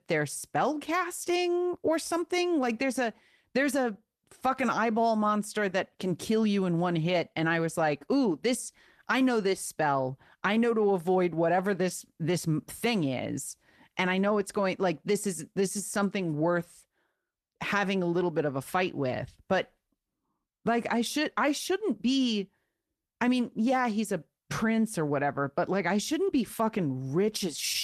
their spell casting or something like there's a there's a fucking eyeball monster that can kill you in one hit and i was like ooh this i know this spell i know to avoid whatever this this thing is and i know it's going like this is this is something worth having a little bit of a fight with but like i should i shouldn't be i mean yeah he's a prince or whatever but like i shouldn't be fucking rich as